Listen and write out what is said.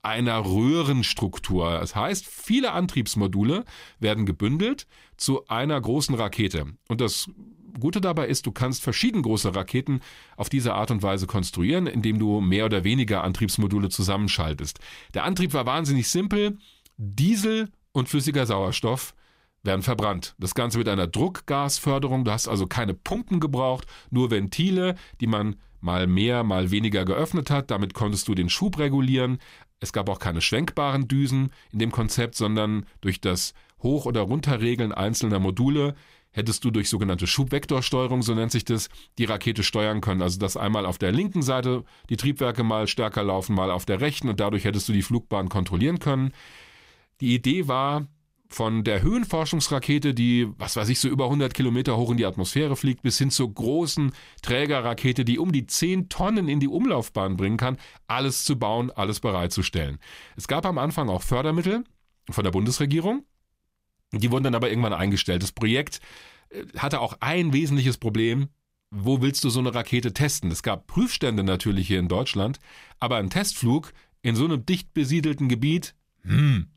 einer Röhrenstruktur. Das heißt, viele Antriebsmodule werden gebündelt zu einer großen Rakete. Und das Gute dabei ist, du kannst verschieden große Raketen auf diese Art und Weise konstruieren, indem du mehr oder weniger Antriebsmodule zusammenschaltest. Der Antrieb war wahnsinnig simpel. Diesel und flüssiger Sauerstoff werden verbrannt. Das Ganze mit einer Druckgasförderung, du hast also keine Pumpen gebraucht, nur Ventile, die man mal mehr, mal weniger geöffnet hat, damit konntest du den Schub regulieren. Es gab auch keine schwenkbaren Düsen in dem Konzept, sondern durch das Hoch- oder Runterregeln einzelner Module hättest du durch sogenannte Schubvektorsteuerung, so nennt sich das, die Rakete steuern können. Also dass einmal auf der linken Seite die Triebwerke mal stärker laufen, mal auf der rechten und dadurch hättest du die Flugbahn kontrollieren können. Die Idee war, von der Höhenforschungsrakete, die, was weiß ich, so über 100 Kilometer hoch in die Atmosphäre fliegt, bis hin zur großen Trägerrakete, die um die 10 Tonnen in die Umlaufbahn bringen kann, alles zu bauen, alles bereitzustellen. Es gab am Anfang auch Fördermittel von der Bundesregierung. Die wurden dann aber irgendwann eingestellt. Das Projekt hatte auch ein wesentliches Problem. Wo willst du so eine Rakete testen? Es gab Prüfstände natürlich hier in Deutschland, aber ein Testflug in so einem dicht besiedelten Gebiet, hmm,